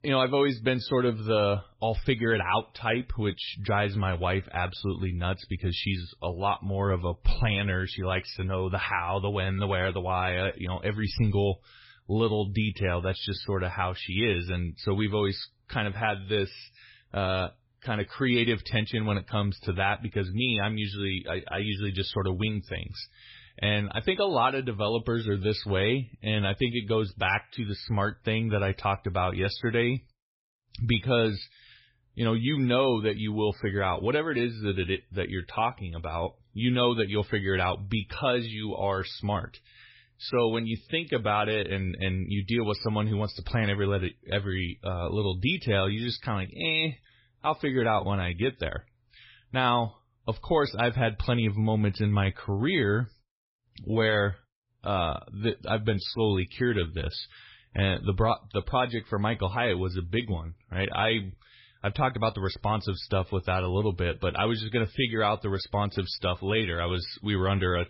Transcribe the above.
you know, I've always been sort of the I'll figure it out type, which drives my wife absolutely nuts because she's a lot more of a planner. She likes to know the how, the when, the where, the why, uh, you know, every single little detail. That's just sort of how she is. And so we've always kind of had this, uh, kind of creative tension when it comes to that because me i'm usually I, I usually just sort of wing things and i think a lot of developers are this way and i think it goes back to the smart thing that i talked about yesterday because you know you know that you will figure out whatever it is that it, that you're talking about you know that you'll figure it out because you are smart so when you think about it and and you deal with someone who wants to plan every little, every uh, little detail you just kind of like eh I'll figure it out when I get there. Now, of course, I've had plenty of moments in my career where uh, the, I've been slowly cured of this. And the bro- the project for Michael Hyatt was a big one, right? I I've talked about the responsive stuff with that a little bit, but I was just going to figure out the responsive stuff later. I was we were under a